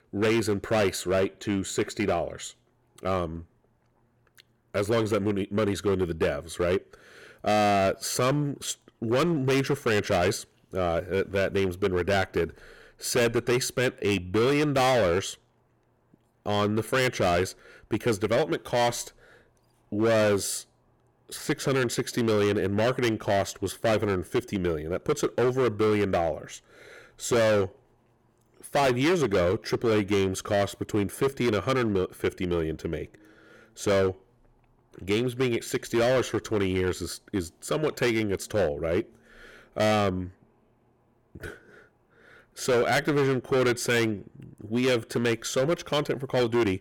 raise in price, right? To sixty dollars, um, as long as that money money's going to the devs, right? Uh, some one major franchise uh, that name's been redacted said that they spent a billion dollars on the franchise because development cost was. 660 million and marketing cost was 550 million that puts it over a billion dollars so five years ago aaa games cost between 50 and 150 million to make so games being at 60 dollars for 20 years is, is somewhat taking its toll right um, so activision quoted saying we have to make so much content for call of duty